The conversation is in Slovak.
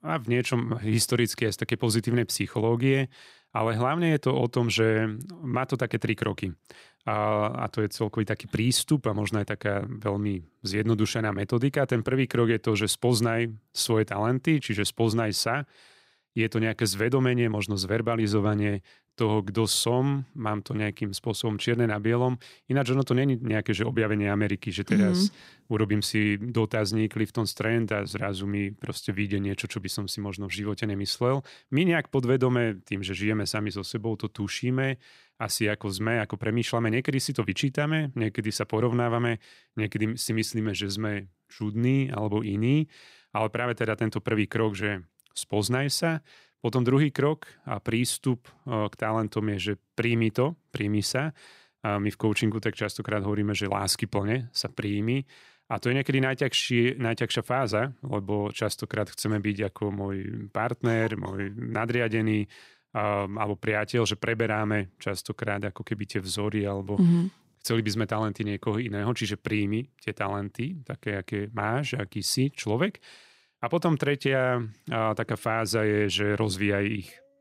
aj v niečom historicky aj z také pozitívnej psychológie, ale hlavne je to o tom, že má to také tri kroky a, a to je celkový taký prístup a možno aj taká veľmi zjednodušená metodika. Ten prvý krok je to, že spoznaj svoje talenty, čiže spoznaj sa je to nejaké zvedomenie, možno zverbalizovanie toho, kto som, mám to nejakým spôsobom čierne na bielom. Ináč ono to není nejaké že objavenie Ameriky, že teraz mm-hmm. urobím si dotazník Lifton Strand a zrazu mi proste vyjde niečo, čo by som si možno v živote nemyslel. My nejak podvedome tým, že žijeme sami so sebou, to tušíme, asi ako sme, ako premýšľame. Niekedy si to vyčítame, niekedy sa porovnávame, niekedy si myslíme, že sme čudní alebo iní. Ale práve teda tento prvý krok, že spoznaj sa. Potom druhý krok a prístup k talentom je, že príjmi to, príjmi sa. My v coachingu tak častokrát hovoríme, že lásky plne sa príjmi. A to je niekedy najťažšia fáza, lebo častokrát chceme byť ako môj partner, môj nadriadený alebo priateľ, že preberáme častokrát ako keby tie vzory, alebo mm-hmm. chceli by sme talenty niekoho iného, čiže príjmi tie talenty, také aké máš, aký si človek. A potom tretia a taká fáza je, že rozvíjaj ich,